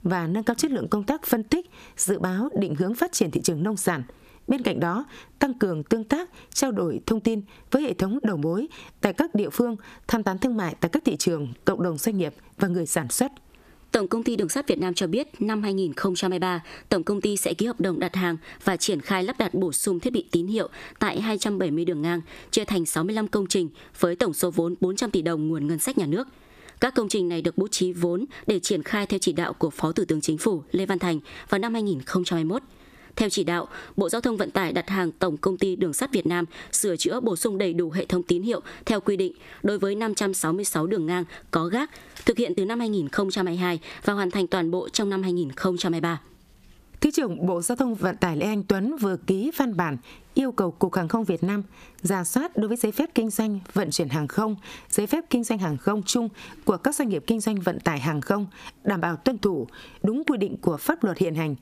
và nâng cao chất lượng công tác phân tích dự báo định hướng phát triển thị trường nông sản bên cạnh đó tăng cường tương tác trao đổi thông tin với hệ thống đầu mối tại các địa phương tham tán thương mại tại các thị trường cộng đồng doanh nghiệp và người sản xuất Tổng công ty Đường sắt Việt Nam cho biết, năm 2023, tổng công ty sẽ ký hợp đồng đặt hàng và triển khai lắp đặt bổ sung thiết bị tín hiệu tại 270 đường ngang, chia thành 65 công trình với tổng số vốn 400 tỷ đồng nguồn ngân sách nhà nước. Các công trình này được bố trí vốn để triển khai theo chỉ đạo của Phó Thủ tướng Chính phủ Lê Văn Thành vào năm 2021. Theo chỉ đạo, Bộ Giao thông Vận tải đặt hàng Tổng công ty Đường sắt Việt Nam sửa chữa bổ sung đầy đủ hệ thống tín hiệu theo quy định đối với 566 đường ngang có gác thực hiện từ năm 2022 và hoàn thành toàn bộ trong năm 2023. Thứ trưởng Bộ Giao thông Vận tải Lê Anh Tuấn vừa ký văn bản yêu cầu Cục Hàng không Việt Nam ra soát đối với giấy phép kinh doanh vận chuyển hàng không, giấy phép kinh doanh hàng không chung của các doanh nghiệp kinh doanh vận tải hàng không đảm bảo tuân thủ đúng quy định của pháp luật hiện hành.